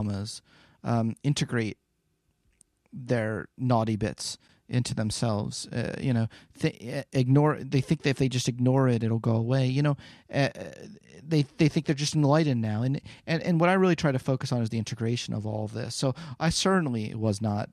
um, integrate their naughty bits into themselves uh, you know th- ignore they think that if they just ignore it it'll go away you know uh, they they think they're just enlightened now and, and and what i really try to focus on is the integration of all of this so i certainly was not